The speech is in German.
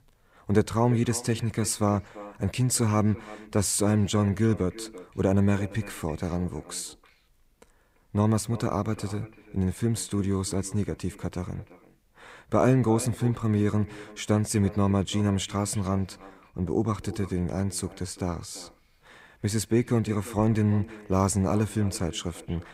Und der Traum jedes Technikers war, ein Kind zu haben, das zu einem John Gilbert oder einer Mary Pickford heranwuchs. Normas Mutter arbeitete. In den Filmstudios als Negativkaterin. Bei allen großen Filmpremieren stand sie mit Norma Jean am Straßenrand und beobachtete den Einzug des Stars. Mrs. Baker und ihre Freundinnen lasen alle Filmzeitschriften,